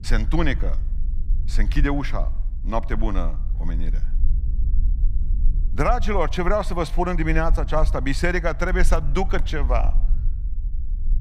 Se întunecă, se închide ușa, noapte bună, omenirea. Dragilor, ce vreau să vă spun în dimineața aceasta, biserica trebuie să aducă ceva.